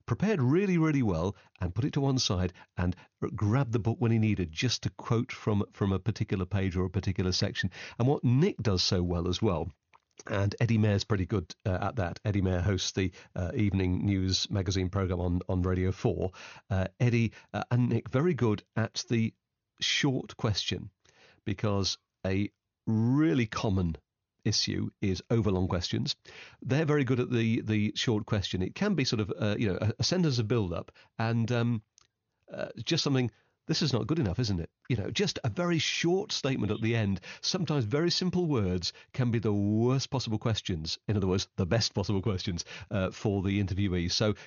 prepared really, really well and put it to one side and grabbed the book when he needed just to quote from from a particular page or a particular section. And what Nick does so well as well and eddie mayer's pretty good uh, at that. eddie mayer hosts the uh, evening news magazine program on, on radio 4. Uh, eddie uh, and nick, very good at the short question because a really common issue is overlong questions. they're very good at the the short question. it can be sort of, uh, you know, a, a sentence of build-up and um, uh, just something, this is not good enough, isn't it? You know, just a very short statement at the end. Sometimes, very simple words can be the worst possible questions. In other words, the best possible questions uh, for the interviewee. So,